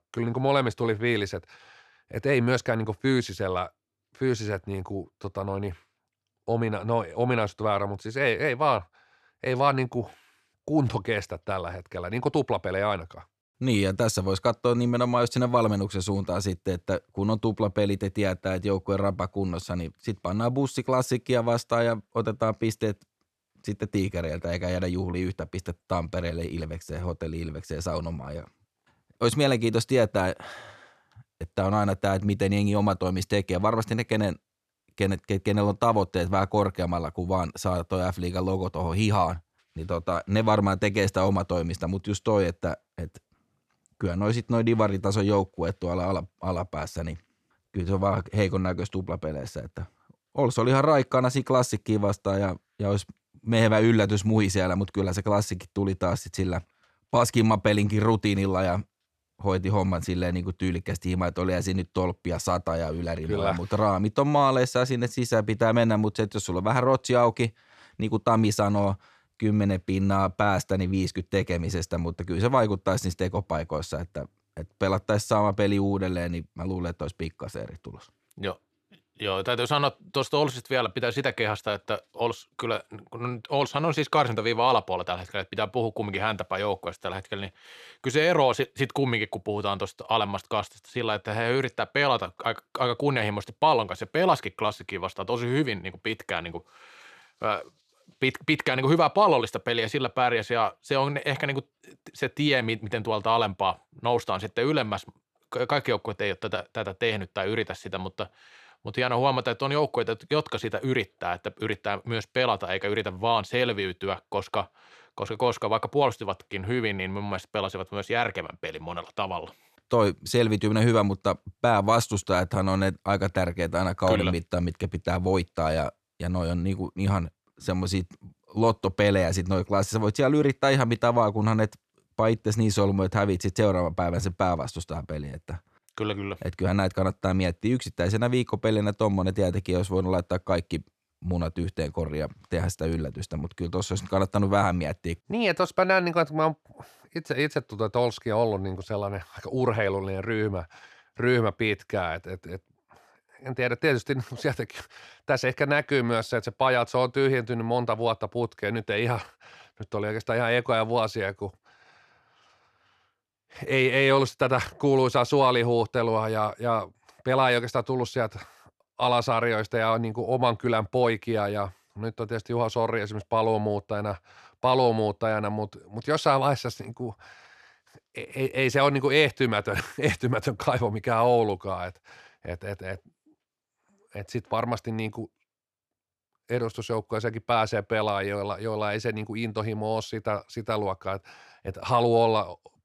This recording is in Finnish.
kyllä niin kuin molemmista tuli fiilis, että, et ei myöskään niin kuin fyysisellä, fyysiset niin kuin, tota noini, omina, no, väärä, mutta siis ei, ei vaan, ei vaan niin kuin kunto kestä tällä hetkellä, niin kuin tuplapelejä ainakaan. Niin, ja tässä voisi katsoa nimenomaan just sinne valmennuksen suuntaan sitten, että kun on tuplapeli, ja tietää, että joukkue on kunnossa, niin sitten pannaan bussiklassikkia vastaan ja otetaan pisteet sitten tiikereiltä, eikä jäädä juhli yhtä pistettä Tampereelle, Ilvekseen, Hotelli Ilvekseen, Saunomaan. Ja... Olisi mielenkiintoista tietää, että on aina tämä, että miten jengi oma tekee. Varmasti ne, kenet, kenellä on tavoitteet vähän korkeammalla kuin vaan saada tuo F-liigan logo hihaan, niin tota, ne varmaan tekee sitä omatoimista, mutta just toi, että, että kyllä nuo sitten divaritason joukkueet tuolla alapäässä, ala niin kyllä se on vaan heikon näköistä tuplapeleissä, että Olsa oli ihan raikkaana siinä klassikkiin vastaan ja, ja olisi mehevä yllätys muihin siellä, mutta kyllä se klassikki tuli taas sit sillä paskimman rutiinilla ja hoiti homman silleen niin tyylikkästi hima, että oli ja siinä nyt tolppia sata ja ylärivillä, kyllä. mutta raamit on maaleissa ja sinne sisään pitää mennä, mutta se, jos sulla on vähän rotsi auki, niin kuin Tami sanoo, 10 pinnaa päästä, niin 50 tekemisestä, mutta kyllä se vaikuttaisi niissä tekopaikoissa, että, että pelattaisiin sama peli uudelleen, niin mä luulen, että olisi pikkasen eri tulos. Joo. Joo, täytyy sanoa että tuosta Olsista vielä, pitää sitä kehasta, että Ols kyllä, kun no, on siis karsinta alapuolella tällä hetkellä, että pitää puhua kumminkin häntäpä joukkoista tällä hetkellä, niin kyllä se eroo sitten sit kumminkin, kun puhutaan tuosta alemmasta kastista sillä, että he yrittää pelata aika, kunnianhimoisesti pallon kanssa ja klassikin vastaa tosi hyvin niin kuin pitkään, niin kuin, pitkään niinku hyvää pallollista peliä sillä pärjäsi, ja se on ehkä niin se tie, miten tuolta alempaa noustaan sitten ylemmäs. Kaikki joukkueet ei ole tätä, tätä, tehnyt tai yritä sitä, mutta, mutta hienoa huomata, että on joukkueita, jotka sitä yrittää, että yrittää myös pelata, eikä yritä vaan selviytyä, koska, koska, koska, vaikka puolustivatkin hyvin, niin mun pelasivat myös järkevän pelin monella tavalla. Toi selviytyminen hyvä, mutta päävastustajathan on ne aika tärkeitä aina kauden Kyllä. mittaan, mitkä pitää voittaa ja, ja noi on niinku ihan, semmoisia lottopelejä sitten noin klassissa. Voit siellä yrittää ihan mitä vaan, kunhan et paitsi niin solmuja, että hävit sit seuraavan päivän sen päävastustaan peliä Että, kyllä, kyllä. Että kyllähän näitä kannattaa miettiä yksittäisenä viikkopelinä tuommoinen tietenkin olisi voinut laittaa kaikki munat yhteen korja ja tehdä sitä yllätystä, mutta kyllä tuossa olisi kannattanut vähän miettiä. Niin, että tuossa näen, niin että mä oon itse, itse tulta, että Olski on ollut sellainen aika urheilullinen ryhmä, ryhmä pitkään, että et, et en tiedä, tietysti sieltäkin tässä ehkä näkyy myös se, että se pajat, se on tyhjentynyt monta vuotta putkeen, nyt, ei ihan, nyt oli oikeastaan ihan ekoja vuosia, kun ei, ei ollut sitä tätä kuuluisaa suolihuhtelua ja, ja ei oikeastaan tullut sieltä alasarjoista ja on niin oman kylän poikia ja nyt on tietysti Juha Sorri esimerkiksi paluumuuttajana, paluumuuttajana mutta, mutta, jossain vaiheessa niin kuin, ei, ei, ei, se on niin ehtymätön, ehtymätön kaivo mikään Oulukaan, et, et, et, sitten varmasti niinku pääsee pelaamaan, joilla, joilla, ei se niinku intohimo ole sitä, sitä luokkaa, että et haluaa olla